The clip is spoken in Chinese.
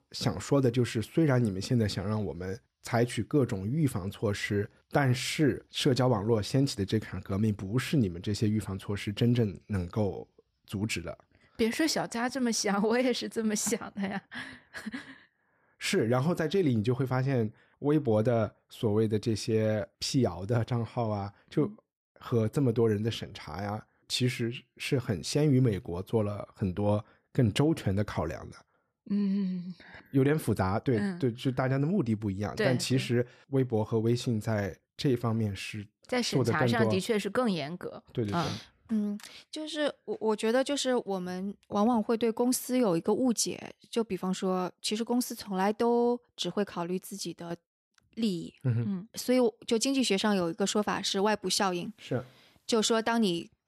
想说的就是，虽然你们现在想让我们采取各种预防措施，但是社交网络掀起的这场革命，不是你们这些预防措施真正能够阻止的。别说小佳这么想，我也是这么想的呀。是，然后在这里你就会发现，微博的所谓的这些辟谣的账号啊，就和这么多人的审查呀，其实是很先于美国做了很多更周全的考量的。嗯，有点复杂，对对，就大家的目的不一样、嗯，但其实微博和微信在这方面是，在审查上的确是更严格。对对对。嗯嗯，就是我，我觉得就是我们往往会对公司有一个误解，就比方说，其实公司从来都只会考虑自己的利益。嗯,哼嗯所以就经济学上有一个说法是外部效应，是，就说当你